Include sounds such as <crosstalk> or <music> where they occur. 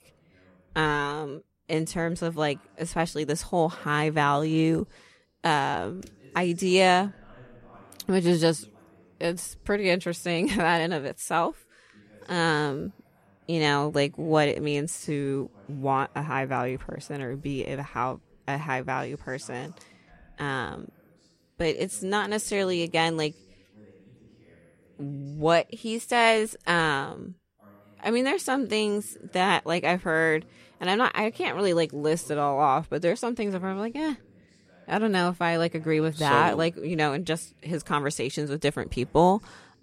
um, in terms of like especially this whole high value um, idea which is just it's pretty interesting <laughs> that in of itself um, you know like what it means to want a high value person or be a high, a high value person um, but it's not necessarily again like what he says, um, I mean, there's some things that like I've heard, and I'm not, I can't really like list it all off, but there's some things I've like, yeah, I don't know if I like agree with that, sure. like you know, and just his conversations with different people,